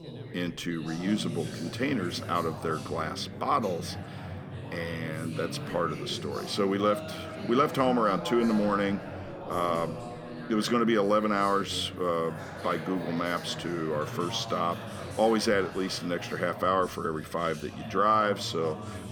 into reusable containers out of their glass bottles. And that's part of the story. So we left, we left home around two in the morning. Um, uh, it was going to be 11 hours, uh, by Google maps to our first stop, always add at least an extra half hour for every five that you drive. So